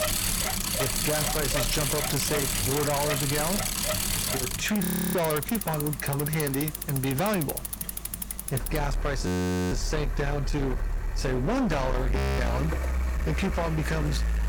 If gas prices jump up to say 4 dollars a gallon, your $2 coupon would come in handy and be valuable. If gas prices sank down to say 1 dollar a gallon, the coupon becomes